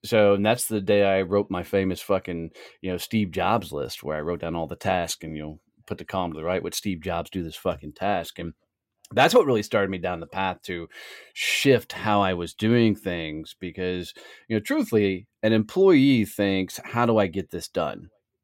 So, and that's the day I wrote my famous fucking, you know, Steve Jobs list where I wrote down all the tasks and you know, put the column to the right, would Steve Jobs do this fucking task? And that's what really started me down the path to shift how I was doing things, because you know, truthfully, an employee thinks, How do I get this done?